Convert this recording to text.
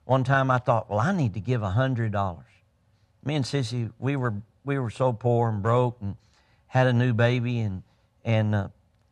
one time. I thought, well, I need to give hundred dollars. Me and Sissy, we were, we were so poor and broke and had a new baby, and, and uh,